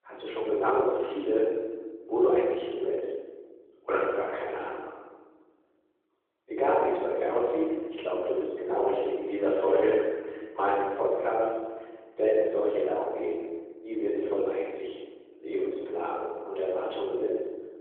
Hast du schon genaue Ziele, wo du eigentlich hin willst? Oder noch gar keine Ahnung? Egal wie es bei dir aussieht, ich glaube, du bist genau richtig in dieser Folge. Meines Podcasts, denn es soll hier darum gehen, wie sinnvoll eigentlich Lebensplanungen und Erwartungen sind